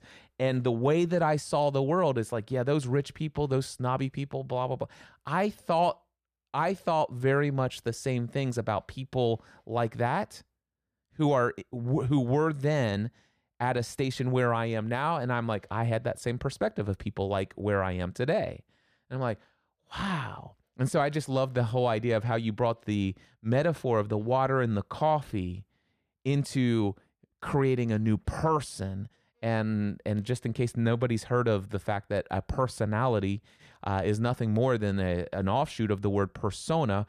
and the way that I saw the world is like, yeah, those rich people, those snobby people, blah blah blah. I thought I thought very much the same things about people like that, who are who were then at a station where I am now, and I'm like, I had that same perspective of people like where I am today, and I'm like, wow. And so I just love the whole idea of how you brought the metaphor of the water and the coffee into creating a new person and, and just in case nobody's heard of the fact that a personality uh, is nothing more than a, an offshoot of the word persona,